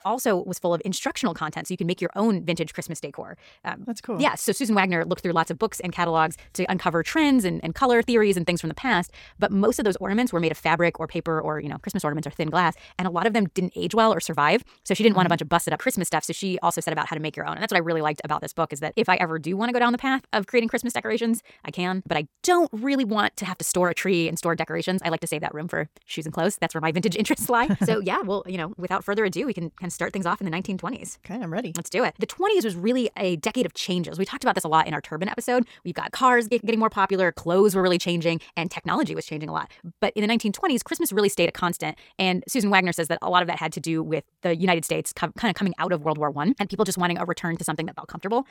also was full of instructional content so you can make your own vintage christmas decor um, that's cool. Yeah, so Susan Wagner looked through lots of books and catalogs to uncover trends and, and color theories and things from the past, but most of those ornaments were made of fabric or paper or, you know, Christmas ornaments are or thin glass, and a lot of them didn't age well or survive. So she didn't mm-hmm. want a bunch of busted up Christmas stuff, so she also set about how to make your own. And that's what I really liked about this book is that if I ever do want to go down the path of creating Christmas decorations, I can, but I don't really want to have to store a tree and store decorations. I like to save that room for. Shoes and clothes. That's where my vintage interests lie. So, yeah, well, you know, without further ado, we can kind of start things off in the 1920s. Okay, I'm ready. Let's do it. The 20s was really a decade of changes. We talked about this a lot in our Turban episode. We've got cars get- getting more popular, clothes were really changing, and technology was changing a lot. But in the 1920s, Christmas really stayed a constant. And Susan Wagner says that a lot of that had to do with the united states co- kind of coming out of world war 1 and people just wanting a return to something that felt comfortable